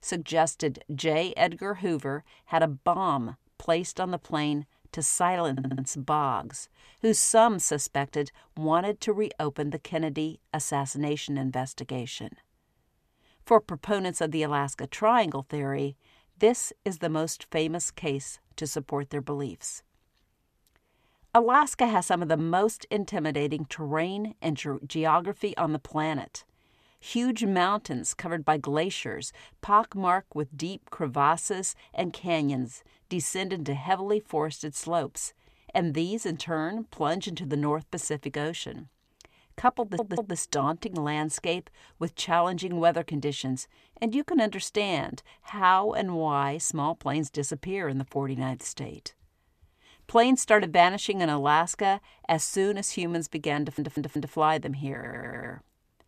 suggested j edgar hoover had a bomb placed on the plane to silence boggs who some suspected wanted to reopen the kennedy assassination investigation. for proponents of the alaska triangle theory this is the most famous case to support their beliefs. Alaska has some of the most intimidating terrain and ge- geography on the planet. Huge mountains covered by glaciers, pockmarked with deep crevasses and canyons, descend into heavily forested slopes, and these in turn plunge into the North Pacific Ocean. Couple this daunting landscape with challenging weather conditions, and you can understand how and why small planes disappear in the 49th state. Planes started vanishing in Alaska as soon as humans began to fly them here.